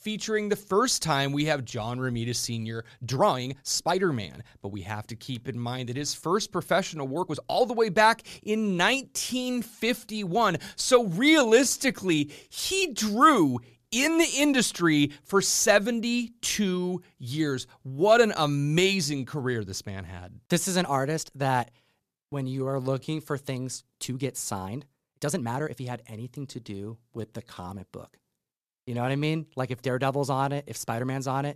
featuring the first time we have John Romita Sr. drawing Spider-Man. But we have to keep in mind that his first professional work was all the way back in 1951. So realistically, he drew in the industry for 72 years. What an amazing career this man had. This is an artist that when you are looking for things to get signed it doesn't matter if he had anything to do with the comic book you know what i mean like if daredevil's on it if spider-man's on it